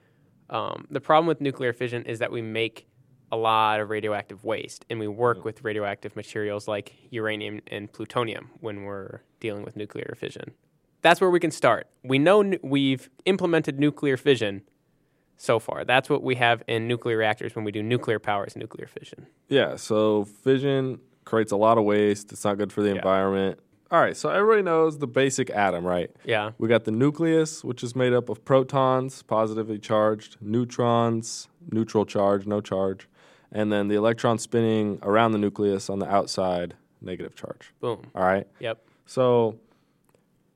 the problem with nuclear fission is that we make a lot of radioactive waste, and we work yeah. with radioactive materials like uranium and plutonium when we're dealing with nuclear fission. That's where we can start. We know n- we've implemented nuclear fission so far. That's what we have in nuclear reactors when we do nuclear power is nuclear fission. Yeah. So fission creates a lot of waste. It's not good for the yeah. environment. All right. So everybody knows the basic atom, right? Yeah. We got the nucleus, which is made up of protons, positively charged, neutrons, neutral charge, no charge. And then the electron spinning around the nucleus on the outside, negative charge. Boom. All right. Yep. So,